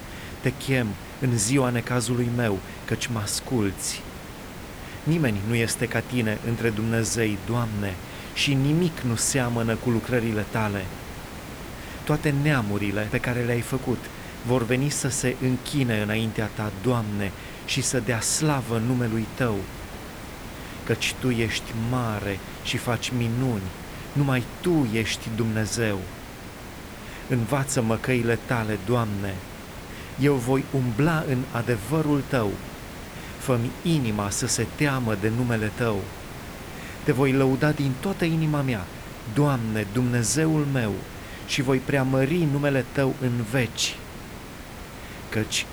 Te chem în ziua necazului meu, căci mă asculți. Nimeni nu este ca tine între Dumnezei, Doamne, și nimic nu seamănă cu lucrările tale. Toate neamurile pe care le-ai făcut vor veni să se închine înaintea ta, Doamne, și să dea slavă numelui tău. Căci tu ești mare și faci minuni, numai tu ești Dumnezeu. Învață mă căile tale, Doamne, eu voi umbla în adevărul tău fă inima să se teamă de numele Tău. Te voi lăuda din toată inima mea, Doamne, Dumnezeul meu, și voi preamări numele Tău în veci. Căci